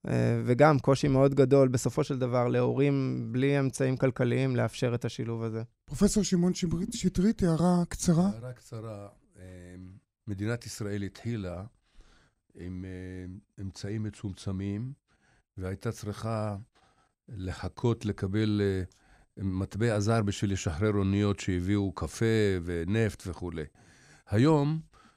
וגם קושי מאוד גדול בסופו של דבר להורים בלי אמצעים כלכליים לאפשר את השילוב הזה. פרופסור שמעון שטרית, הערה קצרה. הערה קצרה. מדינת ישראל התחילה עם אמצעים מצומצמים, והייתה צריכה לחכות, לקבל, מטבע זר בשביל לשחרר אוניות שהביאו קפה ונפט וכו'. היום